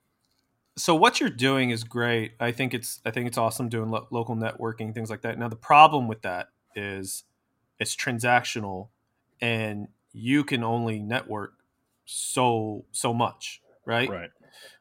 so what you're doing is great i think it's i think it's awesome doing lo- local networking things like that now the problem with that is it's transactional and you can only network so so much, right? Right.